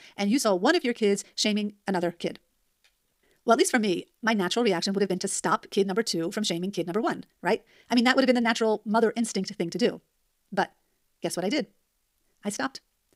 and you saw one of your kids shaming another kid? Well, at least for me, my natural reaction would have been to stop kid number two from shaming kid number one, right? I mean, that would have been the natural mother instinct thing to do. But guess what I did? I stopped.